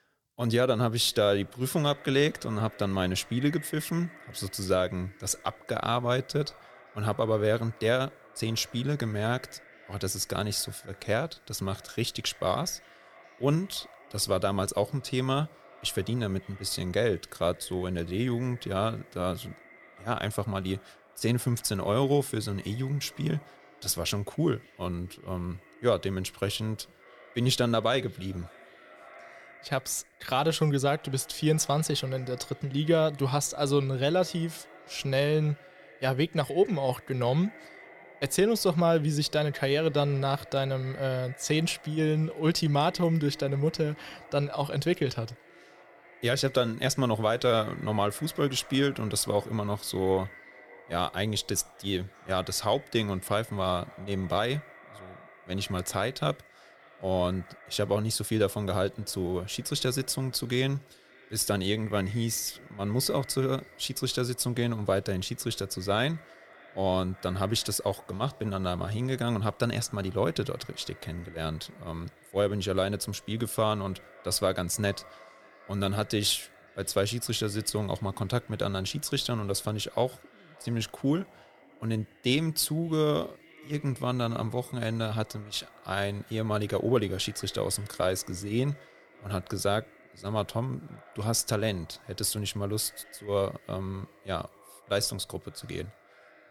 Und ja, dann habe ich da die Prüfung abgelegt und habe dann meine Spiele gepfiffen, habe sozusagen das abgearbeitet und habe aber während der zehn Spiele gemerkt, oh, das ist gar nicht so verkehrt, das macht richtig Spaß. Und das war damals auch ein Thema, ich verdiene damit ein bisschen Geld, gerade so in der D-Jugend, ja, da so, ja, einfach mal die 10, 15 Euro für so ein E-Jugendspiel, das war schon cool. Und ähm, ja, dementsprechend bin ich dann dabei geblieben. Ich habe es gerade schon gesagt, du bist 24 und in der dritten Liga, du hast also einen relativ schnellen ja, Weg nach oben auch genommen. Erzähl uns doch mal, wie sich deine Karriere dann nach deinem zehn äh, Spielen Ultimatum durch deine Mutter dann auch entwickelt hat. Ja, ich habe dann erstmal noch weiter normal Fußball gespielt und das war auch immer noch so ja, eigentlich das, die ja, das Hauptding und Pfeifen war nebenbei. So wenn ich mal Zeit habe, und ich habe auch nicht so viel davon gehalten, zu Schiedsrichtersitzungen zu gehen, bis dann irgendwann hieß, man muss auch zur Schiedsrichtersitzung gehen, um weiterhin Schiedsrichter zu sein. Und dann habe ich das auch gemacht, bin dann da mal hingegangen und habe dann erst mal die Leute dort richtig kennengelernt. Ähm, vorher bin ich alleine zum Spiel gefahren und das war ganz nett. Und dann hatte ich bei zwei Schiedsrichtersitzungen auch mal Kontakt mit anderen Schiedsrichtern und das fand ich auch ziemlich cool. Und in dem Zuge Irgendwann dann am Wochenende hatte mich ein ehemaliger oberliga aus dem Kreis gesehen und hat gesagt, sag mal Tom, du hast Talent. Hättest du nicht mal Lust zur ähm, ja, Leistungsgruppe zu gehen?